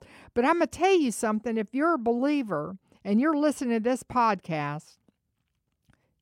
But I'm going to tell you something if you're a believer and you're listening to this podcast,